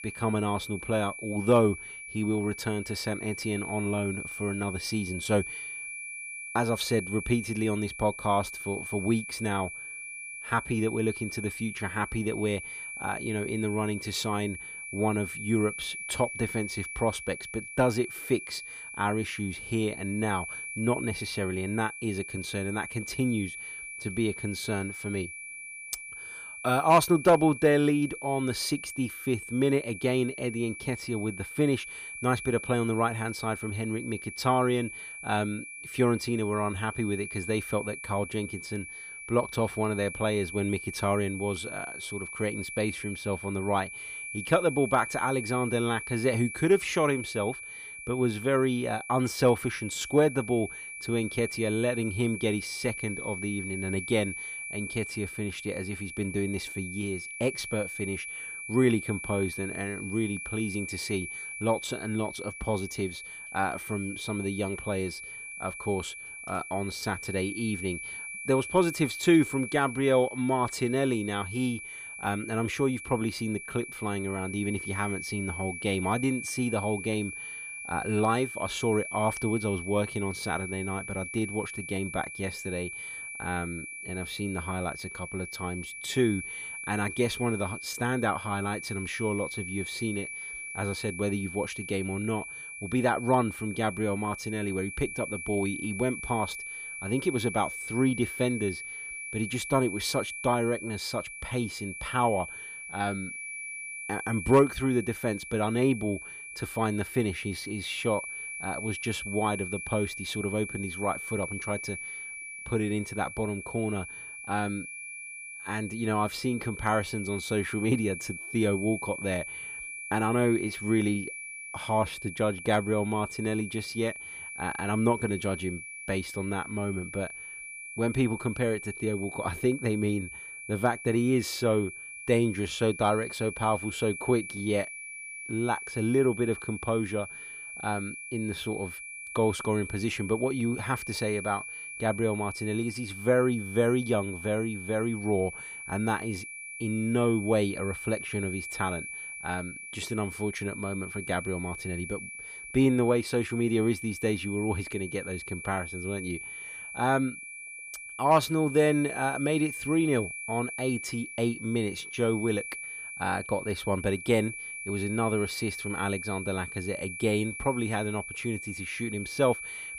become an Arsenal player, although he will return to Saint Etienne on loan for another season. So as I've said repeatedly on this podcast for, for weeks now, happy that we're looking to the future, happy that we're uh, you know in the running to sign one of Europe's top defensive prospects, but does it fix our issues here and now? Not necessarily, and that is a concern and that continues to be a concern for me. Uh, Arsenal doubled their lead on the 65th minute again. Eddie Nketiah with the finish. Nice bit of play on the right-hand side from Henrik Mkhitaryan. Um, Fiorentina were unhappy with it because they felt that Carl Jenkinson blocked off one of their players when Mkhitaryan was uh, sort of creating space for himself on the right. He cut the ball back to Alexander Lacazette, who could have shot himself but was very uh, unselfish and squared the ball to Enketia, letting him get his second of the evening and again Enketia finished it as if he's been doing this for years expert finish really composed and, and really pleasing to see lots and lots of positives uh, from some of the young players of course uh, on Saturday evening there was positives too from Gabriel Martinelli now he um, and I'm sure you've probably seen the clip flying around even if you haven't seen the whole game I didn't see the whole game uh, live, I saw it afterwards. I was working on Saturday night, but I did watch the game back yesterday um, and I've seen the highlights a couple of times too. And I guess one of the standout highlights, and I'm sure lots of you have seen it, as I said, whether you've watched the game or not, will be that run from Gabriel Martinelli where he picked up the ball. He, he went past, I think it was about three defenders, but he just done it with such directness, such pace, and power. Um, and broke through the defense, but unable to find the finish, his his shot uh, was just wide of the post. He sort of opened his right foot up and tried to put it into that bottom corner. Um, and you know, I've seen comparisons on social media to Theo Walcott there. And I know it's really harsh to judge Gabriel Martinelli just yet, uh, and I'm not going to judge him based on that moment. But when people compare it to Theo Walcott, I think they mean the fact that he is so. Dangerous, so direct, so powerful, so quick, yet lacks a little bit of composure um, in the sort of goal scoring position. But what you have to say about Gabriel Martinelli is he's very, very young, very, very raw, and that is in no way a reflection of his talent. Um, just an unfortunate moment for Gabriel Martinelli. But being the way social media is these days, you were always going to get those comparisons, weren't you? Um, Arsenal then uh, made it 3 0 on 88 minutes. Joe Willock uh, got this one, but again, it was another assist from Alexander Lacazette. Again, probably had an opportunity to shoot himself,